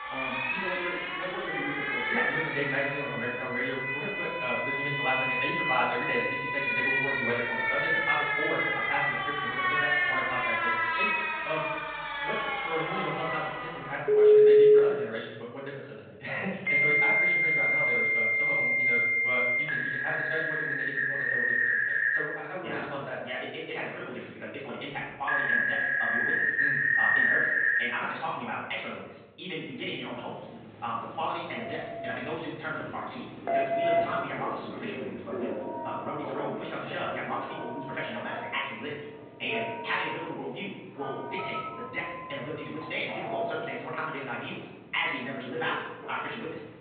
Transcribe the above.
um, you know what, you're, Wesley, why don't you go ahead and reset for us? Yeah, you're listening to Gage Magazine on American Family Radio. We're going to put, uh, as we mentioned in the last segment, Abe provides every day a 60 second biblical worldview, whether it's on a subject, a topic, or a passage of scripture. And we're going to put that on our podcast page. Abe, um, What's for the millennials? Sometimes it's tempting to ask the question. It may be for other generations, but what difference does it make? Mm-hmm. and so I have Christian friends right now that are uh, some of them, you know, what well, you can you can have a discussion with them. And then they get to the point and they say, what difference does it make? So w- how would yeah. we respond to that? Yeah, it, it, it has a critical difference because it's going to impact the quality and the depth of your witness mm. uh, in the earth. And I'm not just talking about external witness. Even beginning in your own homes, mm-hmm. um, the quality and the depth, mm-hmm. and I think those two terms are key because we live in a time where we have lots of superficial believers. But when uh, the rubber meets the road and the push comes to yeah. shove, we have lots of people whose profession don't match what they actually live. And having a biblical worldview will dictate the depth and the ability to withstand difficult circumstances or countervailing ideals as we endeavor to live out our Christian witness.